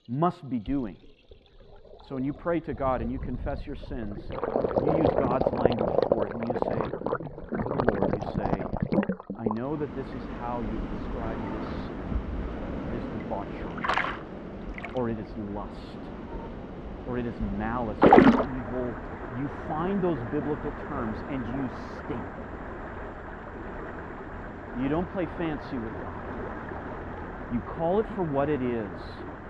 must be doing. So, when you pray to God and you confess your sins, you use God's language for it and you say, to the Lord, you say, I know that this is how you have described this sin. It is debauchery, or it is lust, or it is malice, it is evil. You find those biblical terms and you state them. You don't play fancy with God. You call it for what it is,